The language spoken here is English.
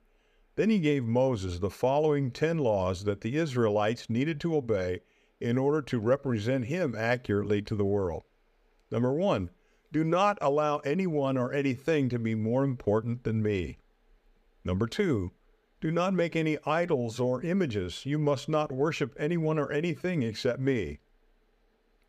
then he gave moses the following 10 laws that the israelites needed to obey in order to represent him accurately to the world number 1 do not allow anyone or anything to be more important than me. Number two, do not make any idols or images. You must not worship anyone or anything except me.